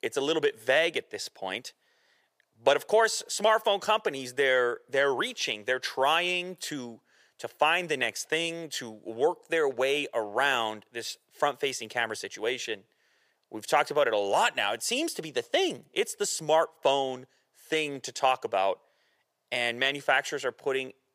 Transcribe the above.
it's a little bit vague at this point. But of course, smartphone companies they're they're reaching, they're trying to to find the next thing, to work their way around this front-facing camera situation. We've talked about it a lot now. It seems to be the thing. It's the smartphone thing to talk about. And manufacturers are putting